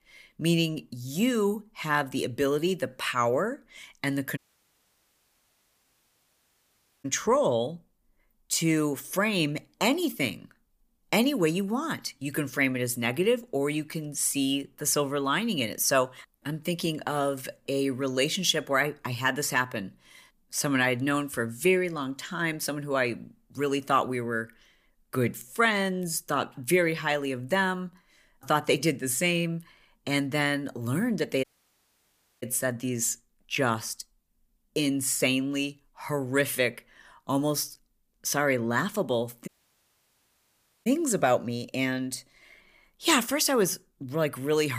meaning you have the ability, the power, and the control to frame anything any way you want. You can frame it as negative, or you can see the silver lining in it. So I'm thinking of a relationship where I, I had this happen. Someone I had known for a very long time, someone who I really thought we were good friends, thought very highly of them, thought they did the same, and then learned that they had said these just insanely horrific, almost sorry, laughable things about me. And yeah, at first I was like really